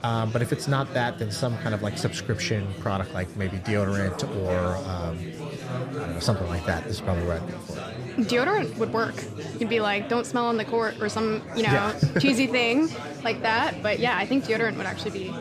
but if it's not that then some kind of like subscription product like maybe deodorant or um i don't know something like that this is probably where i'd go for deodorant would work you could be like don't smell on the court or some you know yeah. cheesy thing like that but yeah i think deodorant would actually be